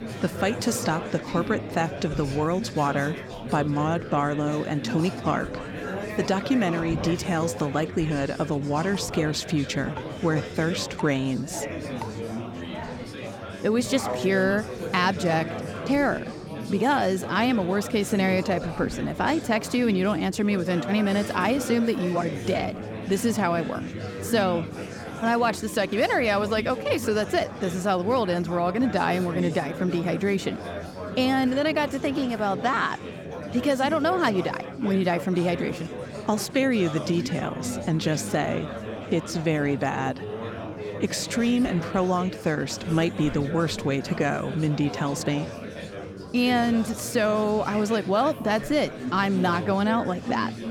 the fight to stop the corporate theft of the world's water by maud barlow and tony clark the documentary details the likelihood of a water scarce future where thirst reigns. it was just pure abject terror because i am a worst case scenario type of person if i text you and you don't answer me within 20 minutes i assume that you are dead this is how i work so when i watched this documentary i was like okay so that's it this is how the world ends we're all going to die and we're going to die from dehydration and then i got to thinking about that because I don't know how you die. When you die from dehydration, I'll spare you the details and just say it's very bad. Extreme and prolonged thirst might be the worst way to go, Mindy tells me. And so, I was like, "Well, that's it. I'm not going out like that."